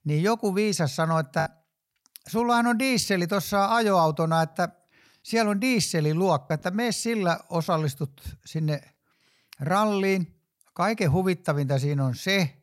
Niin joku viisas sanoi, että sulla on diisseli tuossa ajoautona, että siellä on luokka, että me sillä osallistut sinne ralliin. Kaiken huvittavinta siinä on se,